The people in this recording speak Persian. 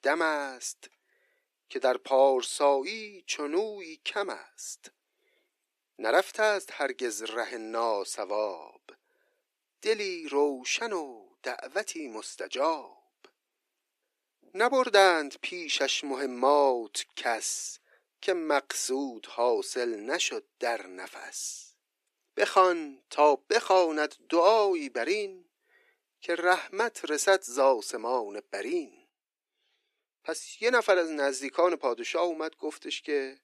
دم است که در پارسایی چنوی کم است نرفت از هرگز ره ناسواب دلی روشن و دعوتی مستجاب نبردند پیشش مهمات کس که مقصود حاصل نشد در نفس بخوان تا بخواند دعایی برین که رحمت رسد زاسمان برین پس یه نفر از نزدیکان پادشاه اومد گفتش